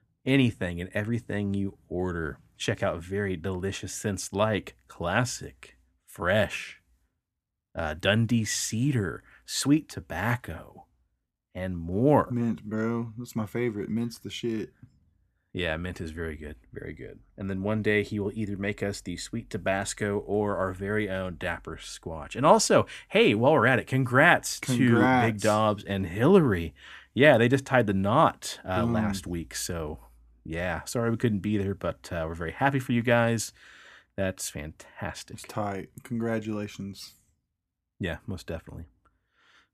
anything and everything you order. Check out very delicious scents like Classic, Fresh, uh, Dundee Cedar, Sweet Tobacco. And more. Mint, bro. That's my favorite. Mint's the shit. Yeah, mint is very good. Very good. And then one day he will either make us the sweet Tabasco or our very own dapper squash. And also, hey, while we're at it, congrats, congrats to Big Dobbs and Hillary. Yeah, they just tied the knot uh, mm. last week. So, yeah. Sorry we couldn't be there, but uh, we're very happy for you guys. That's fantastic. It's Congratulations. Yeah, most definitely.